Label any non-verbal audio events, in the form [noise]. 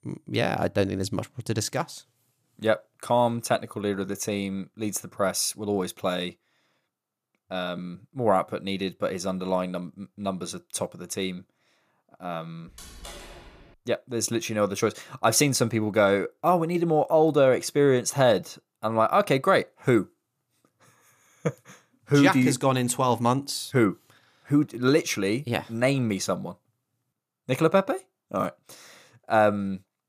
yeah, I don't think there's much more to discuss. Yep, calm technical leader of the team leads the press. Will always play um, more output needed, but his underlying num- numbers are top of the team. Um, yep, there's literally no other choice. I've seen some people go, "Oh, we need a more older, experienced head," and I'm like, "Okay, great. Who? [laughs] Who Jack you- has gone in twelve months. Who?" Who literally yeah. name me someone? Nicola Pepe. All right. Um,